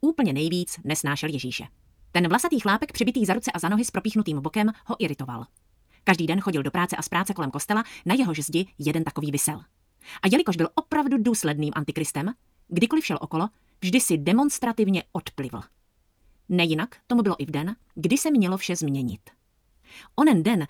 úplně nejvíc nesnášel Ježíše. Ten vlasatý chlápek přibitý za ruce a za nohy s propíchnutým bokem ho iritoval. Každý den chodil do práce a z práce kolem kostela, na jehož zdi jeden takový vysel. A jelikož byl opravdu důsledným antikristem, kdykoliv šel okolo, vždy si demonstrativně odplivl. Nejinak tomu bylo i v den, kdy se mělo vše změnit. Onen den